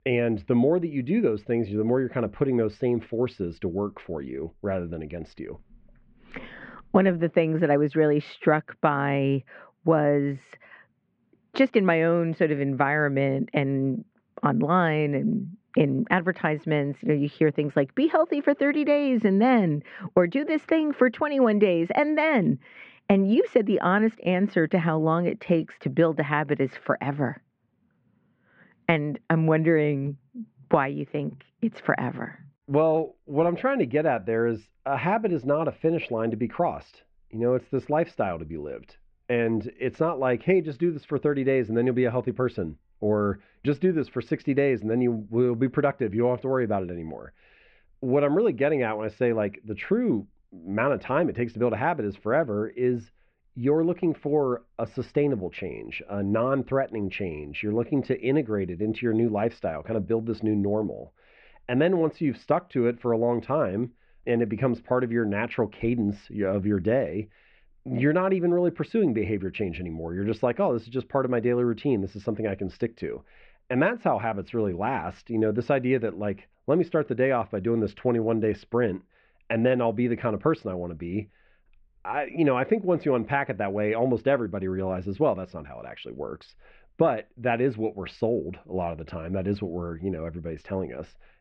And the more that you do those things, the more you're kind of putting those same forces to work for you rather than against you. One of the things that I was really struck by was just in my own sort of environment and online and in advertisements you know you hear things like be healthy for 30 days and then or do this thing for 21 days and then and you said the honest answer to how long it takes to build a habit is forever. And I'm wondering why you think it's forever. Well, what I'm trying to get at there is a habit is not a finish line to be crossed. You know, it's this lifestyle to be lived. And it's not like, hey, just do this for 30 days and then you'll be a healthy person or just do this for 60 days and then you will be productive. You don't have to worry about it anymore. What I'm really getting at when I say like the true amount of time it takes to build a habit is forever is you're looking for a sustainable change, a non-threatening change. You're looking to integrate it into your new lifestyle, kind of build this new normal. And then once you've stuck to it for a long time and it becomes part of your natural cadence of your day, you're not even really pursuing behavior change anymore. You're just like, oh, this is just part of my daily routine. This is something I can stick to. And that's how habits really last. You know, this idea that, like, let me start the day off by doing this 21 day sprint and then I'll be the kind of person I want to be. I, you know, I think once you unpack it that way, almost everybody realizes, well, that's not how it actually works. But that is what we're sold a lot of the time. That is what we're, you know, everybody's telling us.